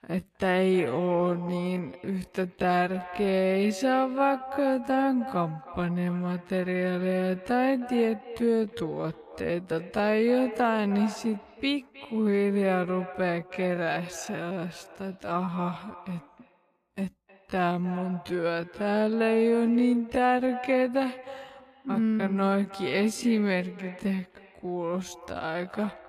että ei ole niin yhtä tärkeää, ei saa vaikka jotain kampanjamateriaalia tai tiettyjä tuotteita tai jotain, niin sit pikkuhiljaa rupeaa keräämään sellaista, että aha, että että tämä mun työ täällä ei ole niin tärkeää, vaikka mm. noikin esimerkit ehkä kuulostaa aika,